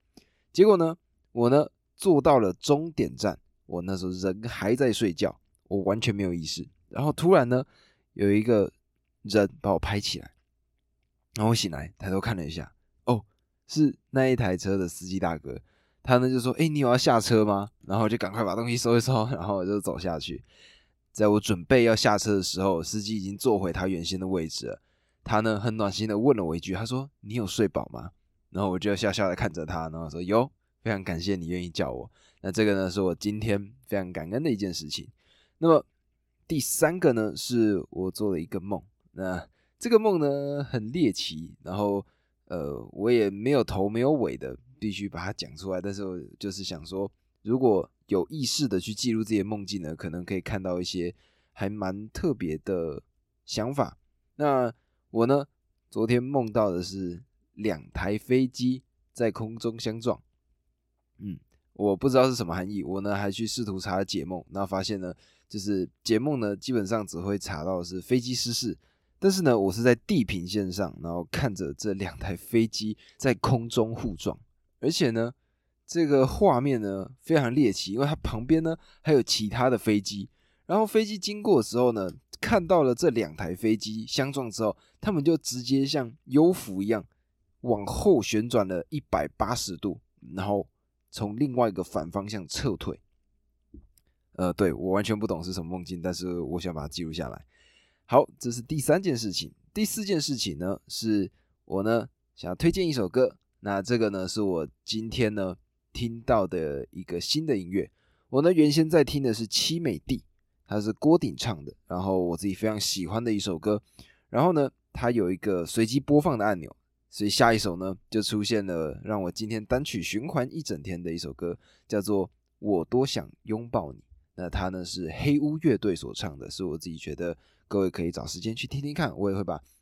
结果呢我呢坐到了终点站，我那时候人还在睡觉，我完全没有意识。然后突然呢有一个人把我拍起来，然后我醒来抬头看了一下。是那一台车的司机大哥，他呢就说：“哎、欸，你有要下车吗？”然后就赶快把东西收一收，然后我就走下去。在我准备要下车的时候，司机已经坐回他原先的位置了。他呢很暖心的问了我一句：“他说你有睡饱吗？”然后我就笑笑的看着他，然后说：“有，非常感谢你愿意叫我。那这个呢是我今天非常感恩的一件事情。那么第三个呢是我做了一个梦，那这个梦呢很猎奇，然后。”呃，我也没有头没有尾的，必须把它讲出来。但是，就是想说，如果有意识的去记录这些梦境呢，可能可以看到一些还蛮特别的想法。那我呢，昨天梦到的是两台飞机在空中相撞。嗯，我不知道是什么含义。我呢，还去试图查解梦，那发现呢，就是解梦呢，基本上只会查到的是飞机失事。但是呢，我是在地平线上，然后看着这两台飞机在空中互撞，而且呢，这个画面呢非常猎奇，因为它旁边呢还有其他的飞机，然后飞机经过的时候呢，看到了这两台飞机相撞之后，他们就直接像优抚一样往后旋转了一百八十度，然后从另外一个反方向撤退。呃，对我完全不懂是什么梦境，但是我想把它记录下来。好，这是第三件事情。第四件事情呢，是我呢想要推荐一首歌。那这个呢，是我今天呢听到的一个新的音乐。我呢原先在听的是《凄美地》，它是郭顶唱的，然后我自己非常喜欢的一首歌。然后呢，它有一个随机播放的按钮，所以下一首呢就出现了让我今天单曲循环一整天的一首歌，叫做《我多想拥抱你》。那它呢是黑屋乐队所唱的，是我自己觉得各位可以找时间去听听看，我也会把